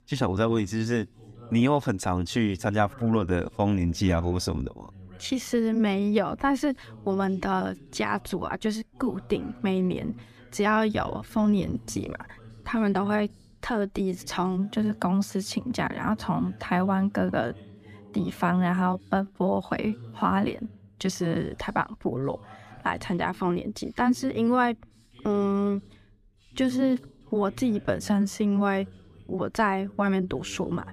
至少我再问一次，就是你有,有很常去参加部落的丰年祭啊，或什么的吗？其实没有，但是我们的家族啊，就是固定每年只要有丰年祭嘛，他们都会特地从就是公司请假，然后从台湾各个地方，然后奔波回花莲，就是台湾部落来参加丰年祭。但是因为，嗯，就是。我自己本身是因为我在外面读书嘛